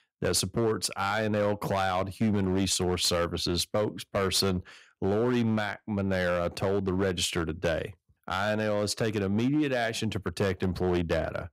that supports INL Cloud Human Resource Services. Spokesperson Lori McManara told the Register today INL has taken immediate action to protect employee data.